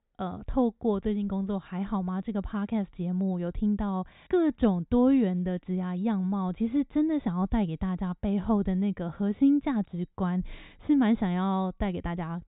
呃，透过最近工作还好吗这个 podcast 节目，有听到各种多元的职涯样貌。其实真的想要带给大家背后的那个核心价值观，是蛮想要带给大家